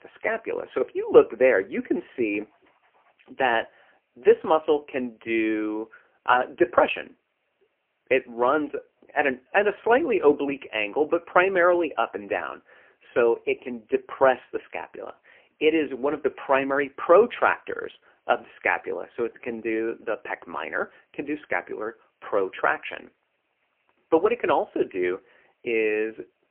the scapula so if you look there you can see that this muscle can do uh, depression. It runs at, an, at a slightly oblique angle, but primarily up and down. So it can depress the scapula. It is one of the primary protractors of the scapula. So it can do the pec minor, can do scapular protraction. But what it can also do is